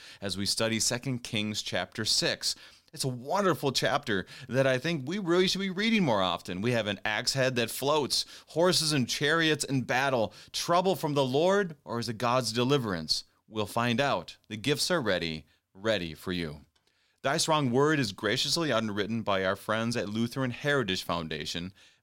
as we study 2 Kings chapter 6. It's a wonderful chapter that I think we really should be reading more often. We have an axe head that floats, horses and chariots in battle, trouble from the Lord, or is it God's deliverance? We'll find out. The gifts are ready, ready for you. Thy strong word is graciously unwritten by our friends at Lutheran Heritage Foundation.